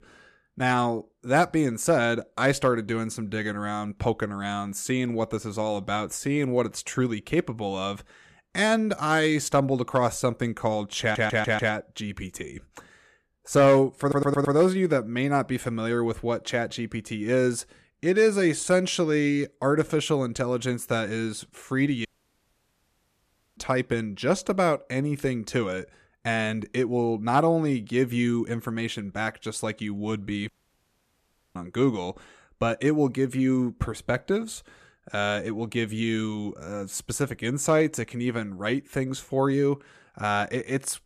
Now, that being said, I started doing some digging around, poking around, seeing what this is all about, seeing what it's truly capable of, and I stumbled across something called ChatGPT. So, for those of you that may not be familiar with what ChatGPT is, it is essentially artificial intelligence that is free to type in just about anything to it. And it will not only give you information back just like you would be something on Google, but it will give you perspectives. Uh, it will give you uh, specific insights. It can even write things for you. Uh, it, it's